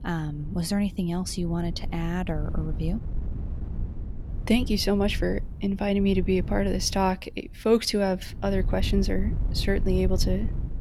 um, was there anything else you wanted to add or, or review? Thank you so much for inviting me to be a part of this talk. Folks who have other questions are certainly able to